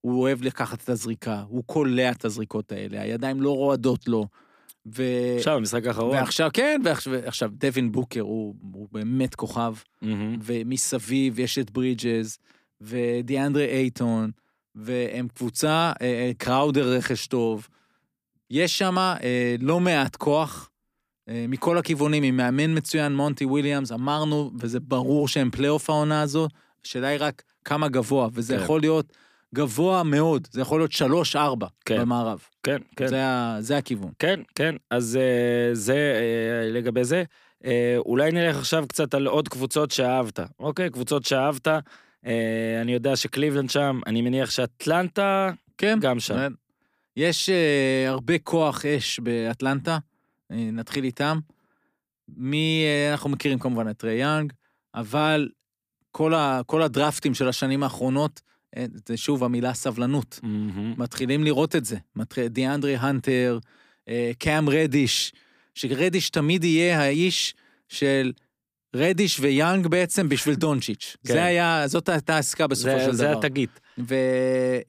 הוא אוהב לקחת את הזריקה, הוא קולע את הזריקות האלה, הידיים לא רועדות לו. ו... עכשיו המשחק האחרון. כן, ועכשיו, ועכשיו דווין בוקר הוא, הוא באמת כוכב, ומסביב יש את ברידג'ז, ודיאנדרי אייטון, והם קבוצה, קראודר uh, רכש טוב, יש שם uh, לא מעט כוח. מכל הכיוונים עם מאמן מצוין מונטי וויליאמס אמרנו וזה ברור שהם פלייאוף העונה הזו שאלה היא רק כמה גבוה וזה כן. יכול להיות גבוה מאוד זה יכול להיות 3-4 כן. במערב. כן כן זה, זה הכיוון. כן כן אז זה לגבי זה אולי נלך עכשיו קצת על עוד קבוצות שאהבת אוקיי קבוצות שאהבת אני יודע שקליבן שם אני מניח שאטלנטה כן גם שם. יש הרבה כוח אש באטלנטה. נתחיל איתם, מי, אנחנו מכירים כמובן את רי יאנג, אבל כל, ה, כל הדרפטים של השנים האחרונות, זה שוב המילה סבלנות, mm-hmm. מתחילים לראות את זה, דיאנדרי הנטר, קאם רדיש, שרדיש תמיד יהיה האיש של רדיש ויאנג בעצם בשביל okay. דונצ'יץ', okay. זה היה, זאת הייתה העסקה בסופו זה של זה דבר. זה התגיד. ו...